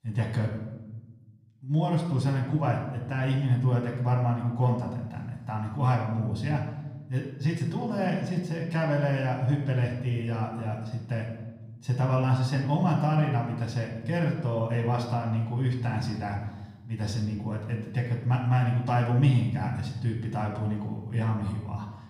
niin tiedätkö, muodostuu sellainen kuva, että, että, tämä ihminen tulee varmaan niin kuin kontaten tänne, että tämä on niin kuin aivan muusia. Sitten se tulee, sitten se kävelee ja hyppelehtii ja, ja sitten se tavallaan se sen oma tarina, mitä se kertoo, ei vastaa niin kuin yhtään sitä, mitä se, niin kuin, että, että mä, mä, en niin taivu mihinkään ja sitten tyyppi taipuu niin kuin ihan mihin vaan.